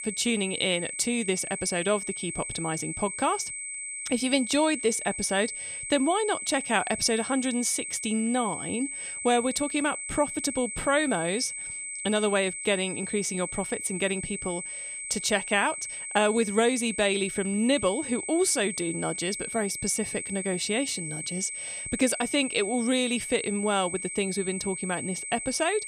for tuning in to this episode of the Keep Optimizing podcast. If you've enjoyed this episode, then why not check out episode 169, where we're talking about profitable promos. Another way of getting increasing your profits and getting people to check out uh, with Rosie Bailey from Nibble, who also do nudges, but very specific negotiation nudges, because I think it will really fit in well with the things we've been talking about in this episode.